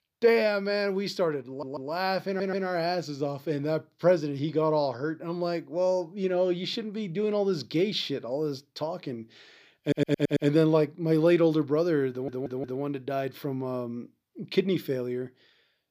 Damn man, we started laughing our asses off and that president he got all hurt. And I'm like, "Well, you know, you shouldn't be doing all this gay shit, all this talking." And then like my late older brother, the one that died from um kidney failure,